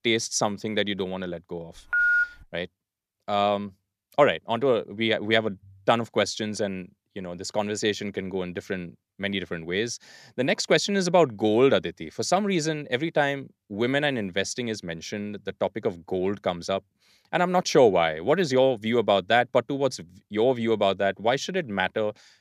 taste something that you don't want to let go of right um all right onto a, we we have a ton of questions and you know this conversation can go in different Many different ways. The next question is about gold, Aditi. For some reason, every time women and investing is mentioned, the topic of gold comes up. And I'm not sure why. What is your view about that? Patu, what's your view about that? Why should it matter